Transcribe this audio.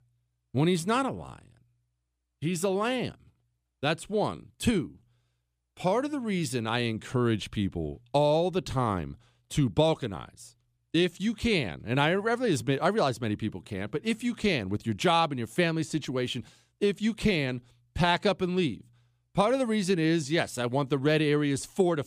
when he's not a lion. He's a lamb. That's one. Two. Part of the reason I encourage people all the time to balkanize, if you can, and I, really admit, I realize many people can't, but if you can, with your job and your family situation, if you can, pack up and leave. Part of the reason is yes, I want the red areas